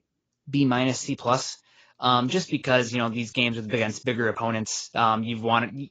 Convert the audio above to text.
b minus c plus um just because you know these games with against bigger opponents um you've wanted